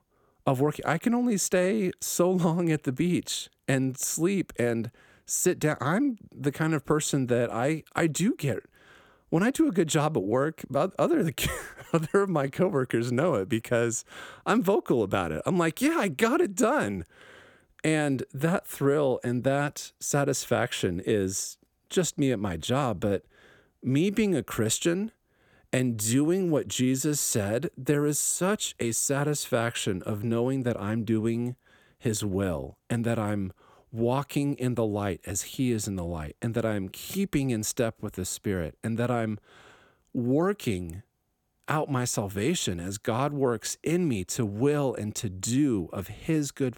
of working. I can only stay so long at the beach and sleep and sit down. I'm the kind of person that I I do get when I do a good job at work, but other, other of my coworkers know it because I'm vocal about it. I'm like, yeah, I got it done. And that thrill and that satisfaction is just me at my job, but me being a Christian. And doing what Jesus said, there is such a satisfaction of knowing that I'm doing His will and that I'm walking in the light as He is in the light and that I'm keeping in step with the Spirit and that I'm working out my salvation as God works in me to will and to do of His good